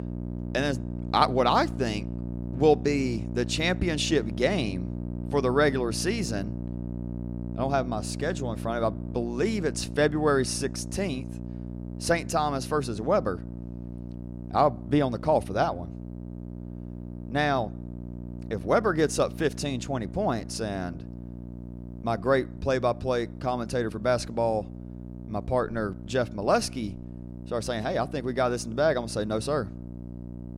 And then. I, what I think will be the championship game for the regular season. I don't have my schedule in front of me. I believe it's February 16th, St. Thomas versus Weber. I'll be on the call for that one. Now, if Weber gets up 15, 20 points and my great play by play commentator for basketball, my partner, Jeff Molesky, starts saying, Hey, I think we got this in the bag, I'm going to say, No, sir